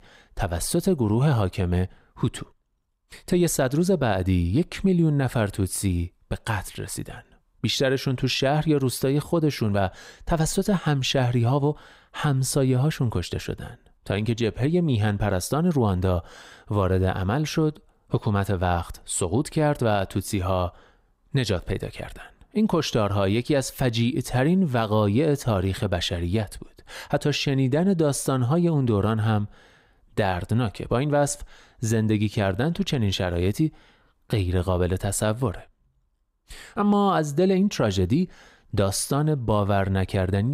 توسط گروه حاکم هوتو. تا یه صد روز بعدی یک میلیون نفر توتسی به قتل رسیدن. بیشترشون تو شهر یا روستای خودشون و توسط همشهری ها و همسایه هاشون کشته شدن. تا اینکه جبهه میهن پرستان رواندا وارد عمل شد حکومت وقت سقوط کرد و توتسی نجات پیدا کردند. این کشتارها یکی از فجیع ترین وقایع تاریخ بشریت بود. حتی شنیدن داستانهای اون دوران هم دردناکه. با این وصف زندگی کردن تو چنین شرایطی غیر قابل تصوره. اما از دل این تراژدی داستان باور